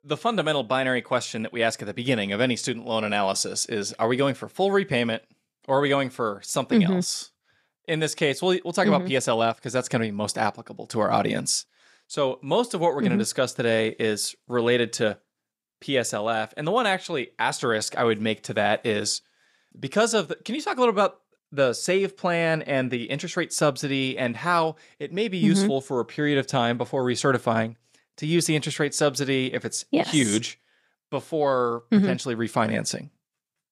the fundamental binary question that we ask at the beginning of any student loan analysis is are we going for full repayment or are we going for something mm-hmm. else? In this case, we'll we'll talk mm-hmm. about PSLF because that's going to be most applicable to our audience. So most of what we're mm-hmm. going to discuss today is related to PSLF. and the one actually asterisk I would make to that is because of the, can you talk a little about the save plan and the interest rate subsidy and how it may be useful mm-hmm. for a period of time before recertifying to use the interest rate subsidy if it's yes. huge before mm-hmm. potentially refinancing?